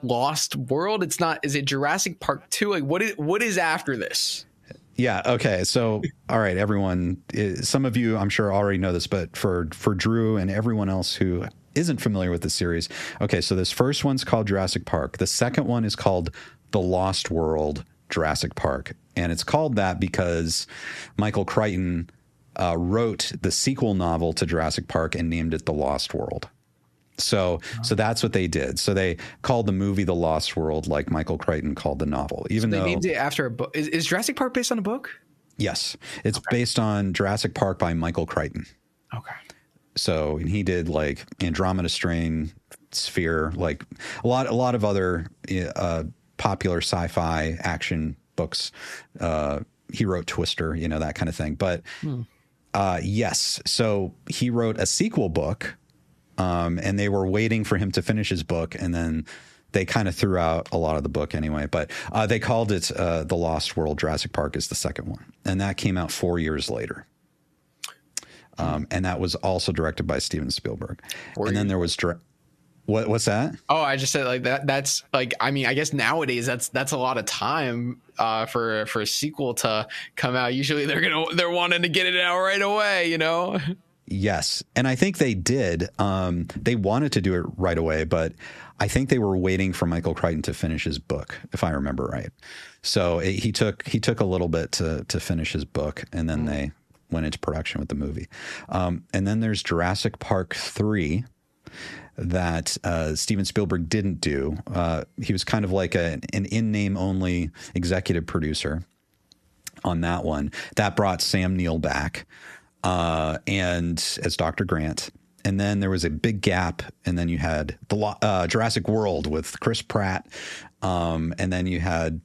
Lost World. It's not is it Jurassic Park 2. Like what is what is after this? Yeah, okay. So all right, everyone, some of you I'm sure already know this, but for for Drew and everyone else who isn't familiar with the series. Okay, so this first one's called Jurassic Park. The second one is called The Lost World Jurassic Park. And it's called that because Michael Crichton uh, wrote the sequel novel to Jurassic Park and named it The Lost World. So, oh. so that's what they did. So they called the movie The Lost World, like Michael Crichton called the novel. Even so they though, named it after a book. Is, is Jurassic Park based on a book? Yes, it's okay. based on Jurassic Park by Michael Crichton. Okay. So and he did like Andromeda Strain, Sphere, like a lot, a lot of other uh, popular sci-fi action books. Uh, he wrote Twister, you know that kind of thing. But hmm. uh, yes, so he wrote a sequel book, um, and they were waiting for him to finish his book, and then they kind of threw out a lot of the book anyway. But uh, they called it uh, the Lost World Jurassic Park is the second one, and that came out four years later. Hmm. Um, and that was also directed by Steven Spielberg. And then there was dra- what what's that? Oh, I just said like that. That's like I mean, I guess nowadays that's that's a lot of time uh for for a sequel to come out usually they're gonna they're wanting to get it out right away you know yes and i think they did um they wanted to do it right away but i think they were waiting for michael crichton to finish his book if i remember right so it, he took he took a little bit to to finish his book and then oh. they went into production with the movie um and then there's jurassic park three that uh, Steven Spielberg didn't do. Uh, he was kind of like a, an in-name-only executive producer on that one. That brought Sam Neill back, uh, and as Doctor Grant. And then there was a big gap, and then you had the uh, Jurassic World with Chris Pratt, um, and then you had